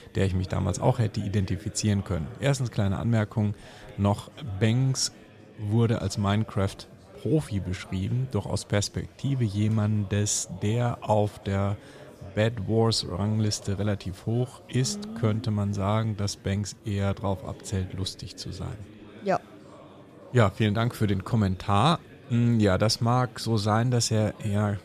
der ich mich damals auch hätte identifizieren können. Erstens kleine Anmerkung noch Banks wurde als Minecraft Profi beschrieben, doch aus Perspektive jemandes, der auf der Bad Wars-Rangliste relativ hoch ist, mhm. könnte man sagen, dass Banks eher drauf abzählt, lustig zu sein. Ja. Ja, vielen Dank für den Kommentar. Ja, das mag so sein, dass er, ja,